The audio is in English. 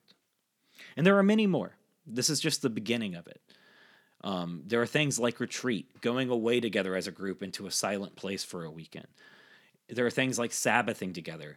And there are many more. This is just the beginning of it. Um, there are things like retreat, going away together as a group into a silent place for a weekend. There are things like sabbathing together,